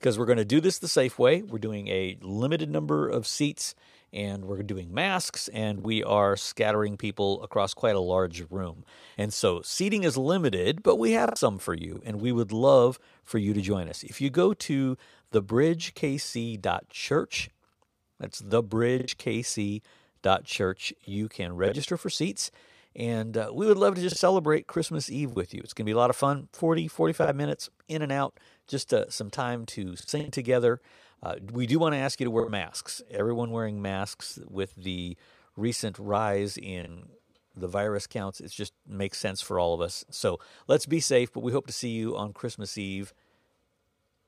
we're going to do this the safe way. We're doing a limited number of seats and we're doing masks and we are scattering people across quite a large room. And so, seating is limited, but we have some for you and we would love for you to join us. If you go to thebridgekc.church, that's thebridgekc.church, you can register for seats. And uh, we would love to just celebrate Christmas Eve with you. It's going to be a lot of fun, 40, 45 minutes in and out, just uh, some time to sing together. Uh, we do want to ask you to wear masks. Everyone wearing masks with the recent rise in the virus counts, it just makes sense for all of us. So let's be safe, but we hope to see you on Christmas Eve,